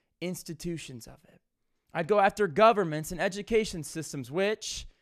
institutions of it. I'd go after governments and education systems, which